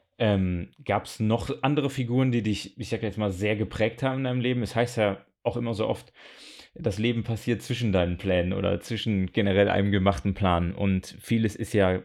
Gab es noch andere Figuren, die dich, ich sage jetzt mal, sehr geprägt haben in deinem Leben? Es das heißt ja auch immer so oft, das Leben passiert zwischen deinen Plänen oder zwischen generell einem gemachten Plan. Und vieles ist ja